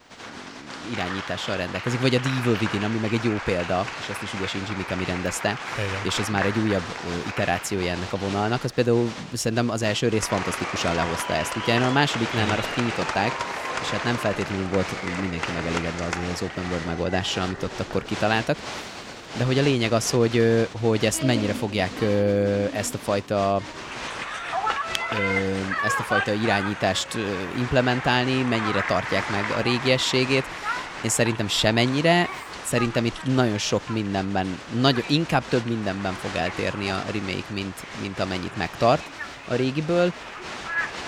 irányítással rendelkezik. Vagy a The Evil ami meg egy jó példa, és azt is ugye sincs Jimmy, ami rendezte, Egyen. és az már egy újabb ö, iterációja ennek a vonalnak. Az például szerintem az első rész fantasztikusan lehozta ezt. Ugye a másodiknál nem, már azt kinyitották, és hát nem feltétlenül volt mindenki megelégedve az az open world megoldással, amit ott akkor kitaláltak. De hogy a lényeg az, hogy, hogy ezt mennyire fogják ezt a fajta ezt a fajta irányítást implementálni, mennyire tartják meg a régiességét? Én szerintem semennyire. Szerintem itt nagyon sok mindenben, nagyon, inkább több mindenben fog eltérni a remake, mint, mint amennyit megtart a régiből.